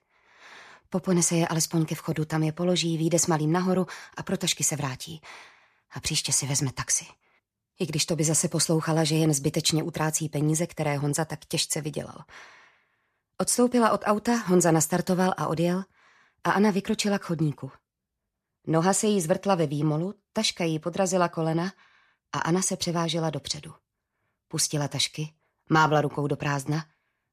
Popone se je alespoň ke vchodu, tam je položí, výjde s malým nahoru a pro tašky se vrátí. A příště si vezme taxi. I když to by zase poslouchala, že jen zbytečně utrácí peníze, které Honza tak těžce vydělal. Odstoupila od auta, Honza nastartoval a odjel a Anna vykročila k chodníku. Noha se jí zvrtla ve výmolu, taška jí podrazila kolena a Anna se převážila dopředu. Pustila tašky, mávla rukou do prázdna,